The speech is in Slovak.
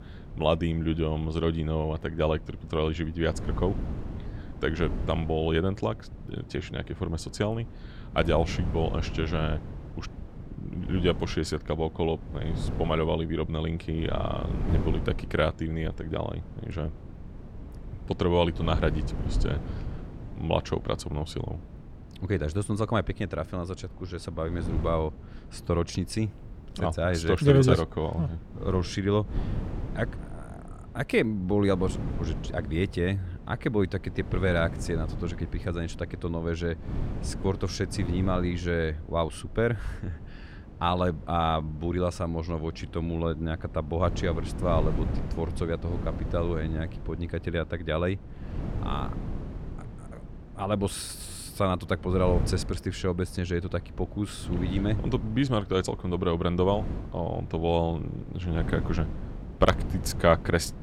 mladým ľuďom s rodinou a tak ďalej, ktorí potrebovali živiť viac krkov. Takže tam bol jeden tlak, tiež v nejakej forme sociálny, a ďalší bol ešte, že už ľudia po šiesiatka okolo spomaľovali výrobné linky a neboli takí kreatívni a tak ďalej. Takže potrebovali to nahradiť proste mladšou pracovnou silou. OK, takže to som celkom aj pekne trafil na začiatku, že sa bavíme zhruba o storočnici. No, aj že 140 rokov. No. Rozšírilo. Ak, aké boli, alebo akože, ak viete, aké boli také tie prvé reakcie na toto, že keď prichádza niečo takéto nové, že skôr to všetci vnímali, že wow, super. Ale a burila sa možno voči tomu len nejaká tá bohačia vrstva, alebo tí tvorcovia toho kapitálu, aj nejakí podnikatelia a tak ďalej. A, alebo sa na to tak pozeralo cez prsty všeobecne, že je to taký pokus, uvidíme. On to, Bismarck to aj celkom dobre obrendoval. On to volal, že nejaké akože kres,